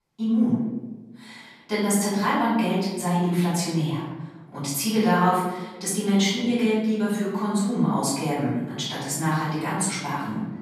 immun. Denn das Zentralbankgeld sei inflationär und ziele darauf, dass die Menschen ihr Geld lieber für Konsum ausgeben, anstatt es nachhaltig anzusparen,